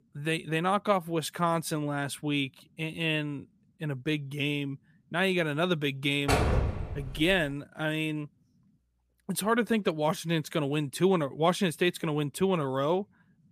they, they knock off Wisconsin last week in, in, in a big game now you got another big game again i mean it's hard to think that washington's gonna win two in a washington state's gonna win two in a row